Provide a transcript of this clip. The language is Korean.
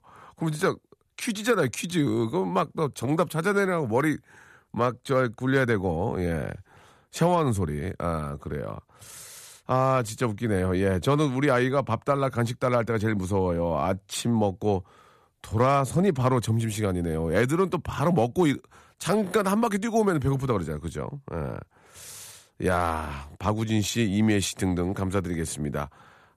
그럼 진짜 퀴즈잖아요, 퀴즈. 그막또 정답 찾아내라고, 머리 막 저기 굴려야 되고, 예. 샤워하는 소리, 아, 그래요. 아, 진짜 웃기네요, 예. 저는 우리 아이가 밥달라, 간식달라 할 때가 제일 무서워요. 아침 먹고, 돌아선이 바로 점심시간이네요. 애들은 또 바로 먹고, 이, 잠깐 한 바퀴 뛰고 오면 배고프다 그러잖아요. 그죠? 예. 야, 박우진 씨, 이미혜 씨 등등 감사드리겠습니다.